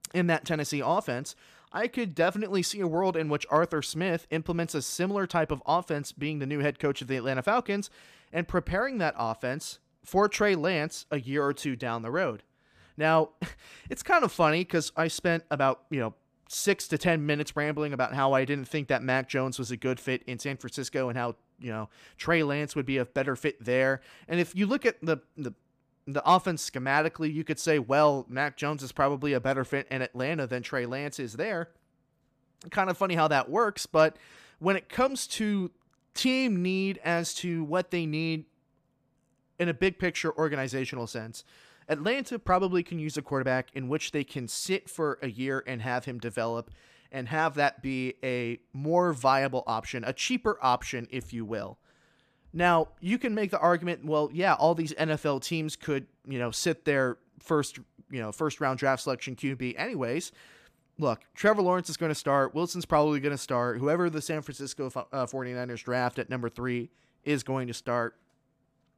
in that Tennessee offense, I could definitely see a world in which Arthur Smith implements a similar type of offense being the new head coach of the Atlanta Falcons and preparing that offense for Trey Lance a year or two down the road. Now, it's kind of funny cuz I spent about, you know, 6 to 10 minutes rambling about how I didn't think that Mac Jones was a good fit in San Francisco and how, you know, Trey Lance would be a better fit there. And if you look at the the the offense schematically, you could say, well, Mac Jones is probably a better fit in Atlanta than Trey Lance is there. Kind of funny how that works, but when it comes to team need as to what they need in a big picture organizational sense, Atlanta probably can use a quarterback in which they can sit for a year and have him develop and have that be a more viable option, a cheaper option, if you will. Now you can make the argument. Well, yeah, all these NFL teams could, you know, sit their first, you know, first round draft selection QB. Anyways, look, Trevor Lawrence is going to start. Wilson's probably going to start. Whoever the San Francisco 49ers draft at number three is going to start.